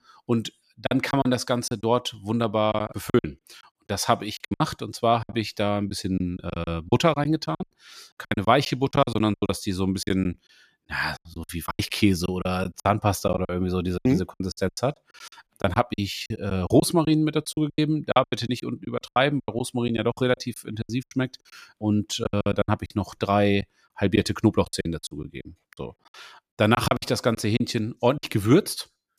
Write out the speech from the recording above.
und dann kann man das Ganze dort wunderbar befüllen. Das habe ich gemacht und zwar habe ich da ein bisschen äh, Butter reingetan. Keine weiche Butter, sondern so, dass die so ein bisschen, ja, so wie Weichkäse oder Zahnpasta oder irgendwie so, diese, mhm. diese Konsistenz hat. Dann habe ich äh, Rosmarin mit dazugegeben. Da ja, bitte nicht unten übertreiben, weil Rosmarin ja doch relativ intensiv schmeckt. Und äh, dann habe ich noch drei halbierte Knoblauchzehen dazugegeben. So. Danach habe ich das ganze Hähnchen ordentlich gewürzt